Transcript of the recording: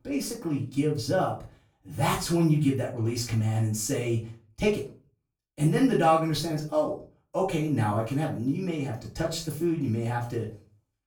basically gives up, that's when you give that release command and say, take it. And then the dog understands, oh, okay, now I can have it. And you may have to touch the food, you may have to.